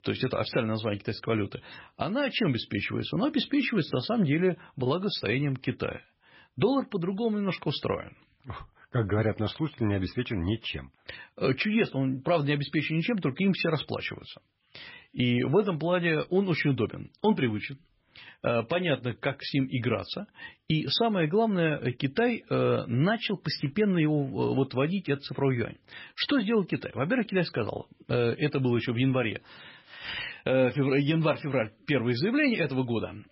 то есть это официальное название китайской валюты, она чем обеспечивается? Она обеспечивается на самом деле благостоянием Китая. Доллар по-другому немножко устроен. Как говорят, наш слушатели не обеспечен ничем. Чудесно, он правда не обеспечен ничем, только им все расплачиваются. И в этом плане он очень удобен, он привычен. Понятно, как с ним играться. И самое главное, Китай начал постепенно его вводить. Вот от цифровой юань. Что сделал Китай? Во-первых, Китай сказал, это было еще в январе, январь-февраль, первое заявление этого года,